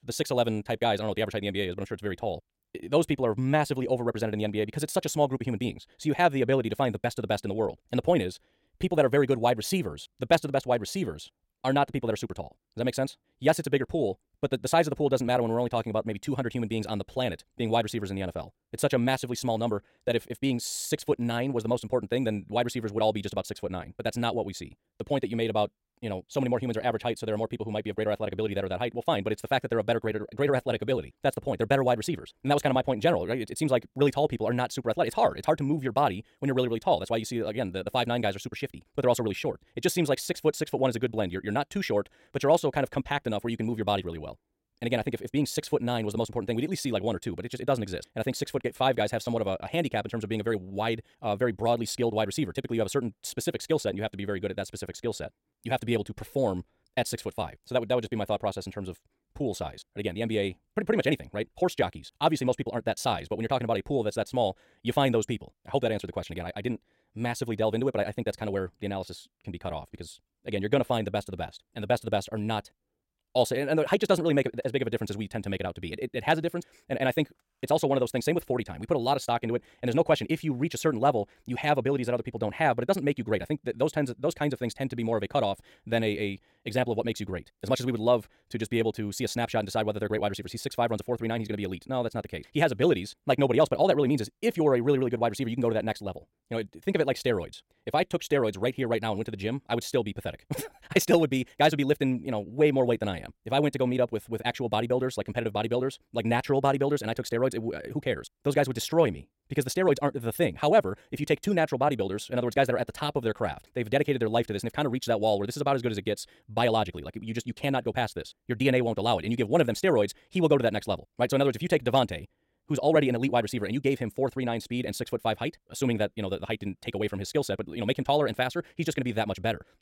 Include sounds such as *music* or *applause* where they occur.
the six eleven type guys. I don't know what the average height in the NBA is, but I'm sure it's very tall. Those people are massively overrepresented in the NBA because it's such a small group of human beings. So you have the ability to find the best of the best in the world. And the point is, people that are very good wide receivers, the best of the best wide receivers, are not the people that are super tall. Does that make sense? Yes, it's a bigger pool, but the, the size of the pool doesn't matter when we're only talking about maybe 200 human beings on the planet being wide receivers in the NFL. It's such a massively small number that if, if being six foot nine was the most important thing, then wide receivers would all be just about six foot nine. But that's not what we see. The point that you made about. You know, so many more humans are average height, so there are more people who might be of greater athletic ability that are that height. Well, fine, but it's the fact that they're of better, greater, greater athletic ability. That's the point. They're better wide receivers. And that was kind of my point in general, right? It, it seems like really tall people are not super athletic. It's hard. It's hard to move your body when you're really, really tall. That's why you see, again, the 5'9 the guys are super shifty, but they're also really short. It just seems like six foot, six foot one is a good blend. You're, you're not too short but you're also kind of compact enough where you can move your body really well and again i think if, if being six foot nine was the most important thing we'd at least see like one or two but it just it doesn't exist and i think six foot five guys have somewhat of a, a handicap in terms of being a very wide uh, very broadly skilled wide receiver typically you have a certain specific skill set and you have to be very good at that specific skill set you have to be able to perform at six foot five so that would that would just be my thought process in terms of pool size. And again, the NBA, pretty pretty much anything, right? Horse jockeys. Obviously most people aren't that size, but when you're talking about a pool that's that small, you find those people. I hope that answered the question again. I, I didn't massively delve into it, but I, I think that's kind of where the analysis can be cut off. Because again, you're gonna find the best of the best. And the best of the best are not also, and the height just doesn't really make as big of a difference as we tend to make it out to be. It, it it has a difference, and and I think it's also one of those things. Same with forty time. We put a lot of stock into it, and there's no question if you reach a certain level, you have abilities that other people don't have. But it doesn't make you great. I think that those tends, those kinds of things tend to be more of a cutoff than a a example of what makes you great. As much as we would love. To just be able to see a snapshot and decide whether they're great wide receivers. He's six five, runs a four three nine. He's going to be elite. No, that's not the case. He has abilities like nobody else. But all that really means is, if you're a really really good wide receiver, you can go to that next level. You know, think of it like steroids. If I took steroids right here right now and went to the gym, I would still be pathetic. *laughs* I still would be. Guys would be lifting. You know, way more weight than I am. If I went to go meet up with with actual bodybuilders like competitive bodybuilders, like natural bodybuilders and I took steroids, it w- who cares? those guys would destroy me because the steroids aren't the thing. However, if you take two natural bodybuilders, in other words, guys that are at the top of their craft, they've dedicated their life to this and they've kind of reached that wall where this is about as good as it gets biologically like you just you cannot go past this your dna won't allow it and you give one of them steroids he will go to that next level right so in other words if you take devonte who's already an elite wide receiver and you gave him 439 speed and 6 foot 5 height assuming that you know the, the height didn't take away from his skill set but you know make him taller and faster he's just going to be that much better